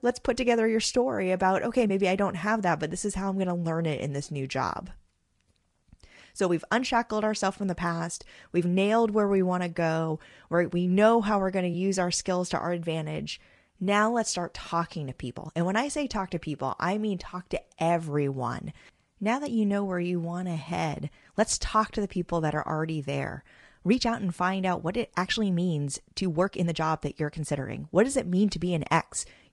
let's put together your story about okay, maybe I don't have that, but this is how I'm going to learn it in this new job. So, we've unshackled ourselves from the past. We've nailed where we want to go. Where we know how we're going to use our skills to our advantage. Now, let's start talking to people. And when I say talk to people, I mean talk to everyone. Now that you know where you want to head, let's talk to the people that are already there. Reach out and find out what it actually means to work in the job that you're considering. What does it mean to be an ex?